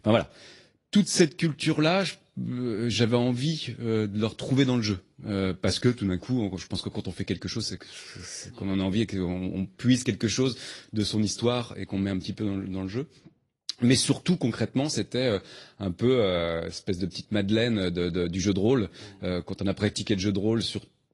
voilà toute cette culture là j'avais envie euh, de le retrouver dans le jeu euh, parce que tout d'un coup on, je pense que quand on fait quelque chose c'est, que, c'est qu'on en a envie et qu'on puise quelque chose de son histoire et qu'on met un petit peu dans le, dans le jeu mais surtout, concrètement, c'était un peu euh, espèce de petite madeleine de, de, du jeu de rôle. Euh, quand on a pratiqué le jeu de rôle, sur,